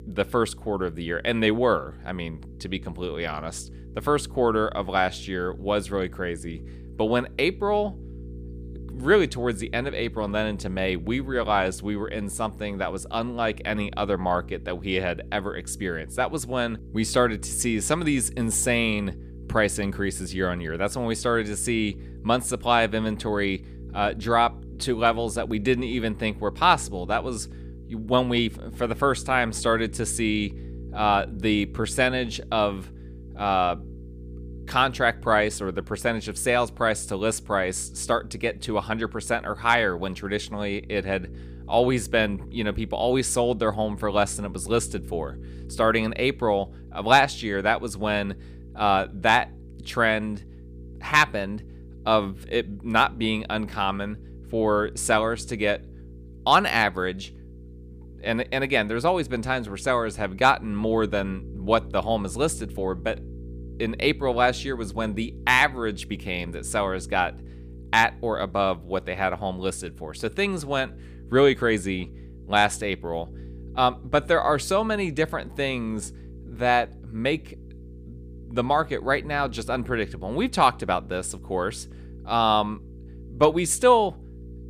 the first quarter of the year and they were I mean to be completely honest the first quarter of last year was really crazy but when April, really towards the end of april and then into may we realized we were in something that was unlike any other market that we had ever experienced that was when we started to see some of these insane price increases year on year that's when we started to see months supply of inventory uh, drop to levels that we didn't even think were possible that was when we f- for the first time started to see uh, the percentage of uh, Contract price or the percentage of sales price to list price start to get to 100 percent or higher when traditionally it had always been you know people always sold their home for less than it was listed for. Starting in April of last year, that was when uh, that trend happened of it not being uncommon for sellers to get on average. And and again, there's always been times where sellers have gotten more than what the home is listed for, but. In April last year was when the average became that sellers got at or above what they had a home listed for. So things went really crazy last April. Um, but there are so many different things that make the market right now just unpredictable. And we've talked about this, of course, um, but we still